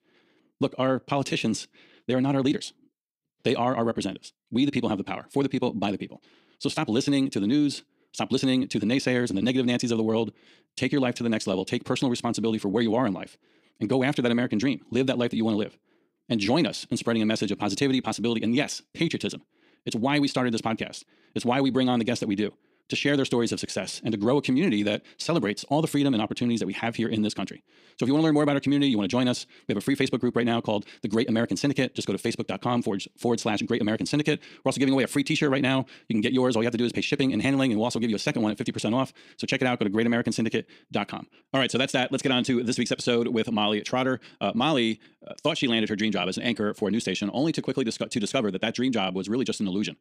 look our politicians they are not our leaders they are our representatives we the people have the power for the people by the people so stop listening to the news stop listening to the naysayers and the negative nancys of the world Take your life to the next level, take personal responsibility for where you are in life, and go after that American dream. Live that life that you want to live, and join us in spreading a message of positivity, possibility, and yes, patriotism. It's why we started this podcast. It's why we bring on the guests that we do to share their stories of success and to grow a community that celebrates all the freedom and opportunities that we have here in this country. So, if you want to learn more about our community, you want to join us. We have a free Facebook group right now called The Great American Syndicate. Just go to facebook.com forward slash Great American Syndicate. We're also giving away a free t shirt right now. You can get yours. All you have to do is pay shipping and handling, and we'll also give you a second one at 50% off. So, check it out. Go to greatamericansyndicate.com. All right. So, that's that. Let's get on to this week's episode with Molly Trotter. Uh, Molly. Thought she landed her dream job as an anchor for a news station, only to quickly disco- to discover that that dream job was really just an illusion.